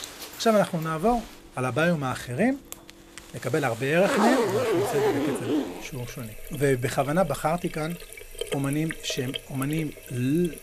עכשיו אנחנו נעבור. על הבעיה האחרים, נקבל הרבה ערך מהם, אבל אנחנו עושים את זה בקצב שהוא שונה. ובכוונה בחרתי כאן אומנים שהם אומנים